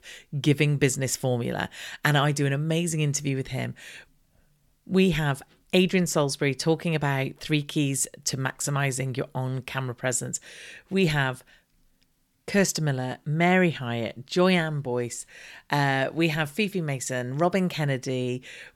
giving business formula. And I do an amazing interview with him. We have Adrian Salisbury talking about three keys to maximising your on-camera presence. We have Kirsten Miller, Mary Hyatt, Joanne Boyce, uh, we have Fifi Mason, Robin Kennedy,